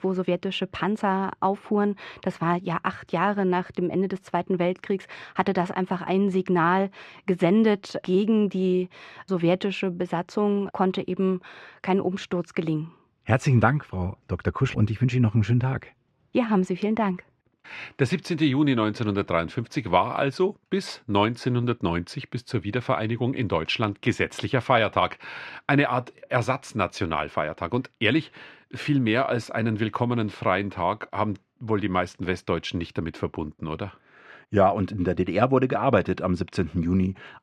wo sowjetische Panzer auffuhren, das war ja acht Jahre nach dem Ende des Zweiten Weltkriegs, hatte das einfach ein Signal gesendet gegen die sowjetische Besatzung, konnte eben kein Umsturz gelingen. Herzlichen Dank, Frau Dr. Kuschel, und ich wünsche Ihnen noch einen schönen Tag. Ja, haben Sie, vielen Dank. Der 17. Juni 1953 war also bis 1990, bis zur Wiedervereinigung in Deutschland, gesetzlicher Feiertag. Eine Art Ersatznationalfeiertag. Und ehrlich, viel mehr als einen willkommenen freien Tag haben wohl die meisten Westdeutschen nicht damit verbunden, oder? Ja, und in der DDR wurde gearbeitet am 17. Juni.